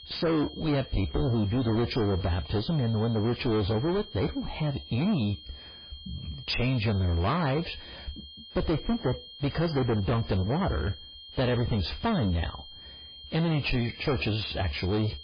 so we have people who do the ritual of baptism and when the ritual is over with they don't have any change in their lives but they think that because they've been dunked in water that everything's fine now, and many ch- churches actually